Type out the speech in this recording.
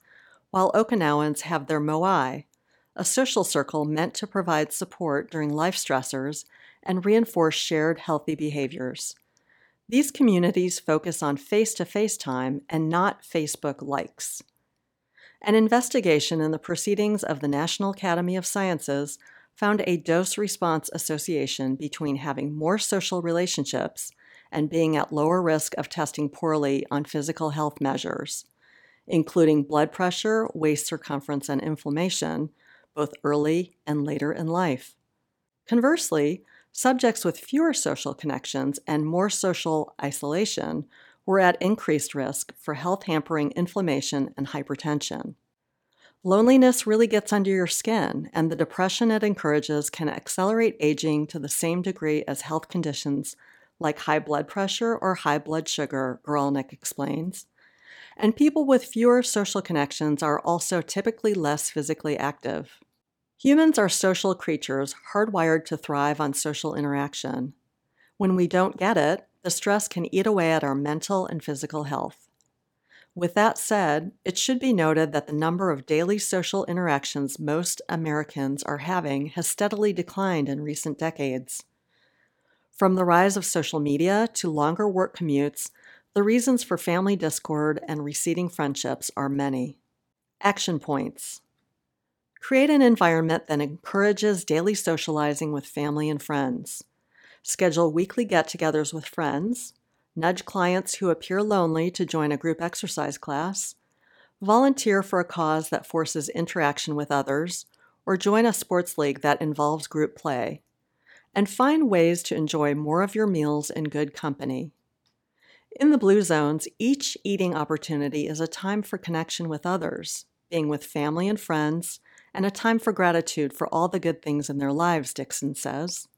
while Okinawans have their moai. A social circle meant to provide support during life stressors and reinforce shared healthy behaviors. These communities focus on face to face time and not Facebook likes. An investigation in the Proceedings of the National Academy of Sciences found a dose response association between having more social relationships and being at lower risk of testing poorly on physical health measures, including blood pressure, waist circumference, and inflammation. Both early and later in life. Conversely, subjects with fewer social connections and more social isolation were at increased risk for health hampering inflammation and hypertension. Loneliness really gets under your skin, and the depression it encourages can accelerate aging to the same degree as health conditions like high blood pressure or high blood sugar, Grolnik explains. And people with fewer social connections are also typically less physically active. Humans are social creatures hardwired to thrive on social interaction. When we don't get it, the stress can eat away at our mental and physical health. With that said, it should be noted that the number of daily social interactions most Americans are having has steadily declined in recent decades. From the rise of social media to longer work commutes, the reasons for family discord and receding friendships are many. Action Points Create an environment that encourages daily socializing with family and friends. Schedule weekly get togethers with friends. Nudge clients who appear lonely to join a group exercise class. Volunteer for a cause that forces interaction with others, or join a sports league that involves group play. And find ways to enjoy more of your meals in good company. In the Blue Zones, each eating opportunity is a time for connection with others, being with family and friends, and a time for gratitude for all the good things in their lives, Dixon says.